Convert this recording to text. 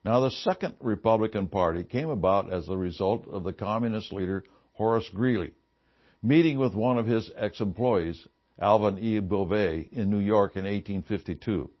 Now the second Republican Party came about as the result of the communist leader Horace Greeley, meeting with one of his ex-employees, Alvin E. Beauvais, in New York in 1852.